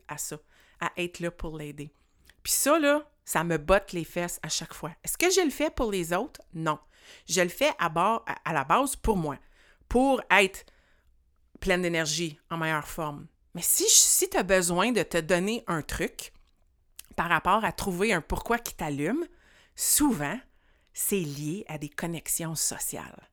à ça, à être là pour l'aider. Puis ça, là, ça me botte les fesses à chaque fois. Est-ce que je le fais pour les autres? Non. Je le fais à, bord, à la base pour moi, pour être... Pleine d'énergie, en meilleure forme. Mais si, si tu as besoin de te donner un truc par rapport à trouver un pourquoi qui t'allume, souvent, c'est lié à des connexions sociales.